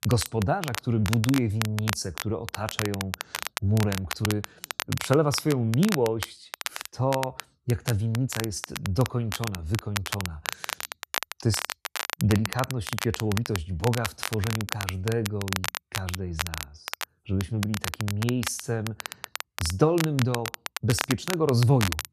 gospodarza, który buduje winnicę, który otacza ją murem, który przelewa swoją miłość w to, jak ta winnica jest dokończona, wykończona. To jest delikatność i pieczołowitość Boga w tworzeniu każdego i każdej z nas, żebyśmy byli takim miejscem zdolnym do bezpiecznego rozwoju,